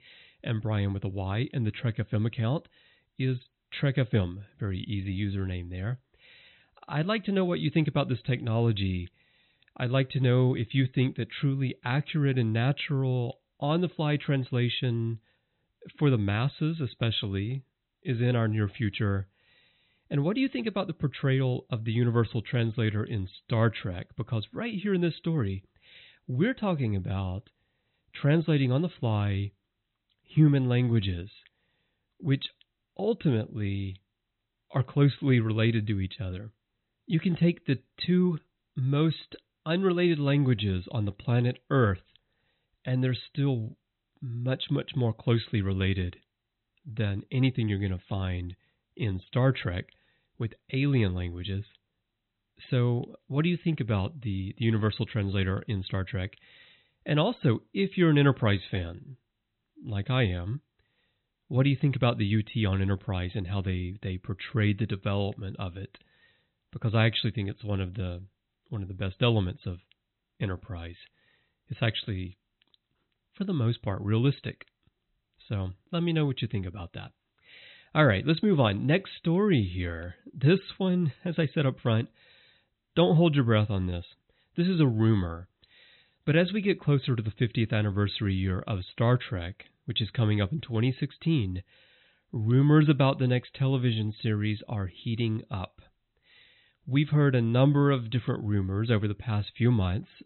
and brian with a y. And the Film account is Trekafilm, very easy username there. I'd like to know what you think about this technology. I'd like to know if you think that truly accurate and natural on the fly translation for the masses, especially, is in our near future. And what do you think about the portrayal of the universal translator in Star Trek? Because right here in this story, we're talking about translating on the fly human languages, which ultimately are closely related to each other you can take the two most unrelated languages on the planet earth and they're still much much more closely related than anything you're going to find in star trek with alien languages so what do you think about the the universal translator in star trek and also if you're an enterprise fan like i am what do you think about the U.T. on Enterprise and how they they portrayed the development of it? Because I actually think it's one of the, one of the best elements of Enterprise. It's actually, for the most part, realistic. So let me know what you think about that. All right, let's move on. Next story here. This one, as I said up front, don't hold your breath on this. This is a rumor. But as we get closer to the 50th anniversary year of Star Trek, which is coming up in 2016, rumors about the next television series are heating up. We've heard a number of different rumors over the past few months,